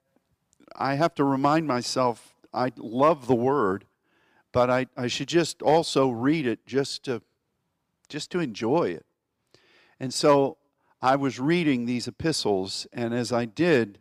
I have to remind myself, I love the word, but I, I should just also read it just to just to enjoy it. And so I was reading these epistles, and as I did,